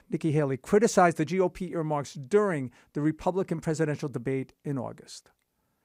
Nikki Haley criticized the GOP earmarks during the Republican presidential debate in August.